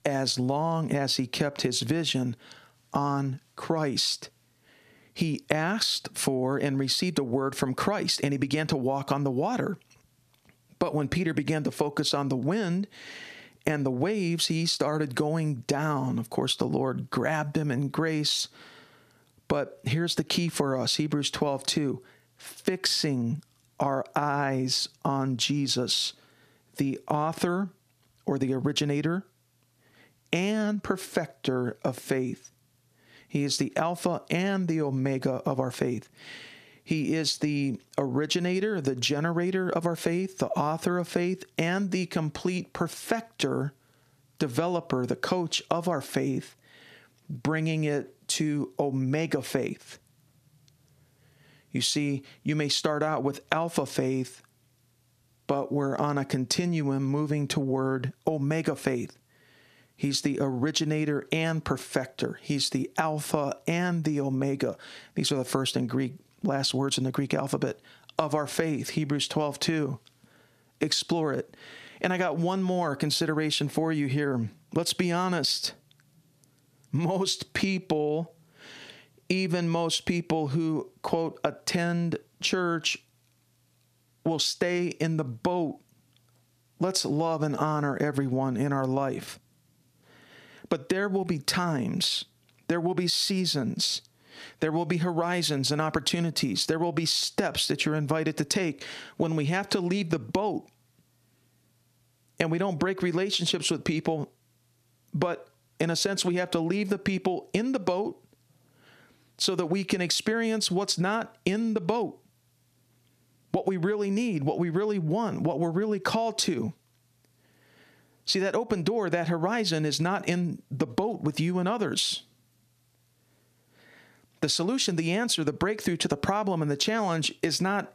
as long as he kept his vision on Christ, He asked for and received a word from Christ and he began to walk on the water. But when Peter began to focus on the wind and the waves, he started going down. Of course the Lord grabbed him in grace. But here's the key for us, Hebrews 12:2, fixing our eyes on Jesus. the author or the originator, and perfecter of faith. He is the Alpha and the Omega of our faith. He is the originator, the generator of our faith, the author of faith, and the complete perfecter, developer, the coach of our faith, bringing it to Omega faith. You see, you may start out with Alpha faith, but we're on a continuum moving toward Omega faith. He's the originator and perfecter. He's the alpha and the omega. These are the first and Greek last words in the Greek alphabet of our faith. Hebrews 12:2. Explore it. And I got one more consideration for you here. Let's be honest. Most people, even most people who quote attend church will stay in the boat. Let's love and honor everyone in our life. But there will be times, there will be seasons, there will be horizons and opportunities, there will be steps that you're invited to take. When we have to leave the boat and we don't break relationships with people, but in a sense, we have to leave the people in the boat so that we can experience what's not in the boat, what we really need, what we really want, what we're really called to. See that open door that horizon is not in the boat with you and others. The solution, the answer, the breakthrough to the problem and the challenge is not